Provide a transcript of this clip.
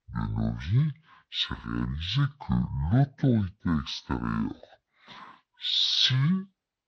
de nos vies, c'est réaliser que l'autorité extérieure, si